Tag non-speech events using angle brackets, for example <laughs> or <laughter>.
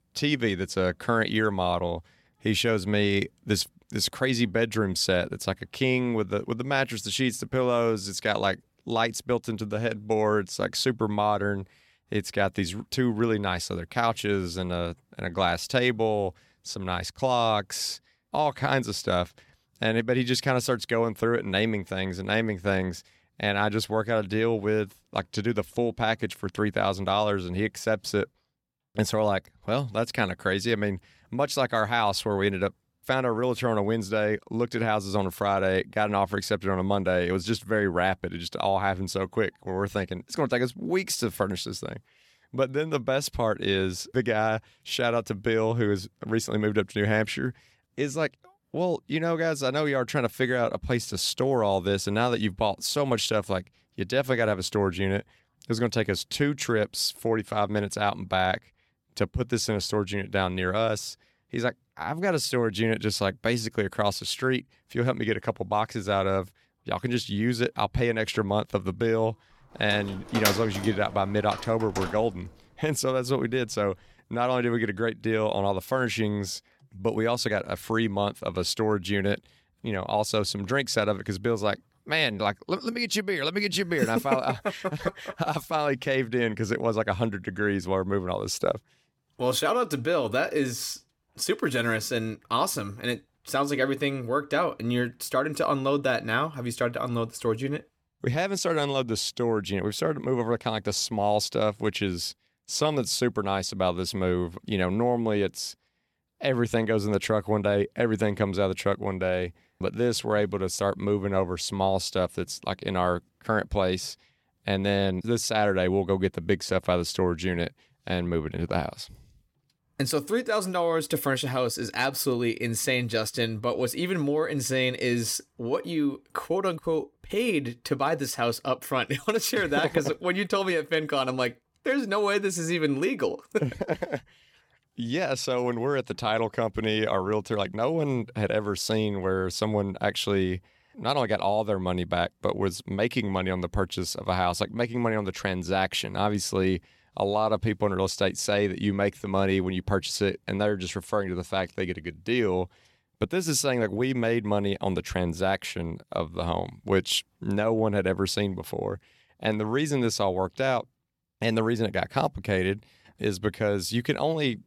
TV that's a current year model. He shows me this this crazy bedroom set that's like a king with the with the mattress the sheets the pillows it's got like lights built into the headboard it's like super modern it's got these two really nice other couches and a and a glass table some nice clocks all kinds of stuff and but he just kind of starts going through it and naming things and naming things and I just work out a deal with like to do the full package for three thousand dollars and he accepts it and so we're like, well, that's kind of crazy. I mean, much like our house where we ended up, found a realtor on a Wednesday, looked at houses on a Friday, got an offer accepted on a Monday. It was just very rapid. It just all happened so quick where we're thinking, it's going to take us weeks to furnish this thing. But then the best part is the guy, shout out to Bill, who has recently moved up to New Hampshire, is like, well, you know, guys, I know you are trying to figure out a place to store all this. And now that you've bought so much stuff, like you definitely got to have a storage unit. It's going to take us two trips, 45 minutes out and back. To put this in a storage unit down near us. He's like, I've got a storage unit just like basically across the street. If you'll help me get a couple boxes out of, y'all can just use it. I'll pay an extra month of the bill. And, you know, as long as you get it out by mid-October, we're golden. And so that's what we did. So not only did we get a great deal on all the furnishings, but we also got a free month of a storage unit, you know, also some drinks out of it, because Bill's like, Man, like, let, let me get you beer. Let me get you a beer. And I, finally, <laughs> I, I finally caved in because it was like 100 degrees while we are moving all this stuff. Well, shout out to Bill. That is super generous and awesome. And it sounds like everything worked out. And you're starting to unload that now. Have you started to unload the storage unit? We haven't started to unload the storage unit. We've started to move over to kind of like the small stuff, which is something that's super nice about this move. You know, normally it's everything goes in the truck one day, everything comes out of the truck one day. But this, we're able to start moving over small stuff that's like in our current place. And then this Saturday, we'll go get the big stuff out of the storage unit and move it into the house. And so $3,000 to furnish a house is absolutely insane, Justin. But what's even more insane is what you quote unquote paid to buy this house up front. I want to share that because <laughs> when you told me at FinCon, I'm like, there's no way this is even legal. <laughs> Yeah. So when we're at the title company, our realtor, like no one had ever seen where someone actually not only got all their money back, but was making money on the purchase of a house, like making money on the transaction. Obviously, a lot of people in real estate say that you make the money when you purchase it and they're just referring to the fact they get a good deal. But this is saying like we made money on the transaction of the home, which no one had ever seen before. And the reason this all worked out and the reason it got complicated is because you can only,